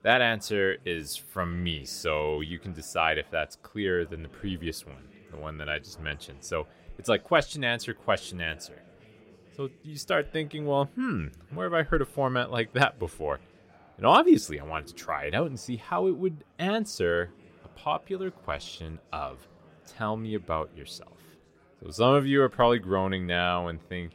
That answer is from me. So you can decide if that's clearer than the previous one, the one that I just mentioned. So it's like question, answer, question, answer. So you start thinking, well, hmm, where have I heard a format like that before? And obviously, I wanted to try it out and see how it would answer a popular question of tell me about yourself. So some of you are probably groaning now and